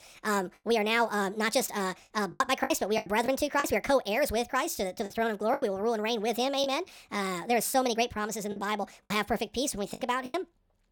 Um, we are now uh, not just uh, uh, bought by Christ, but we are brethren to Christ. We are co-heirs with Christ to the, to the throne of glory. We will rule and reign with Him. Amen. Uh, there is so many great promises in the Bible. We'll have perfect peace when we think about Him.